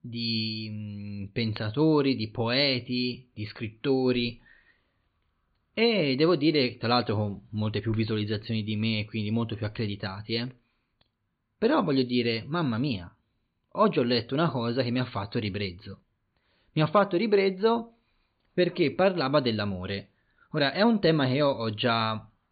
di m, pensatori di poeti di scrittori e devo dire tra l'altro con molte più visualizzazioni di me quindi molto più accreditati eh? però voglio dire mamma mia oggi ho letto una cosa che mi ha fatto ribrezzo mi ha fatto ribrezzo perché parlava dell'amore ora è un tema che io ho già